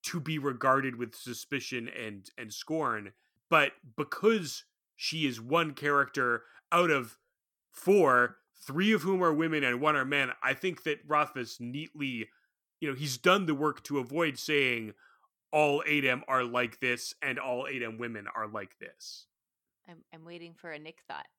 to be regarded with suspicion and and scorn but because she is one character out of four three of whom are women and one are men i think that Rothfuss neatly you know he's done the work to avoid saying all Adam are like this, and all Adam women are like this. I'm, I'm waiting for a Nick thought.